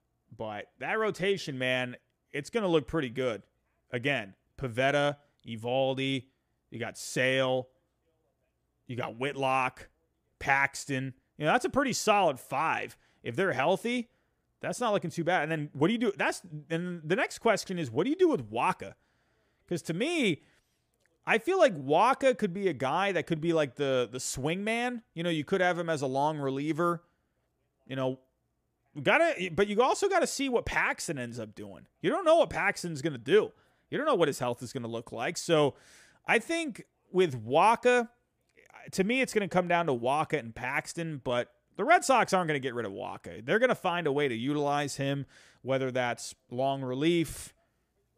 but that rotation, man, it's going to look pretty good. Again, Pavetta, Evaldi, you got Sale, you got Whitlock, Paxton. You know, that's a pretty solid five. If they're healthy. That's not looking too bad. And then, what do you do? That's and the next question is, what do you do with Waka? Because to me, I feel like Waka could be a guy that could be like the, the swing man. You know, you could have him as a long reliever. You know, you gotta. But you also got to see what Paxton ends up doing. You don't know what Paxton's going to do. You don't know what his health is going to look like. So, I think with Waka, to me, it's going to come down to Waka and Paxton, but. The Red Sox aren't gonna get rid of Waka. They're gonna find a way to utilize him, whether that's long relief,